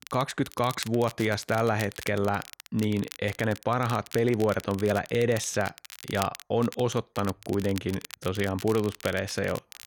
22-vuotias tällä hetkellä, niin ehkä ne parhaat pelivuodet on vielä edessä ja on osoittanut kuitenkin tosiaan pudotuspeleissä jo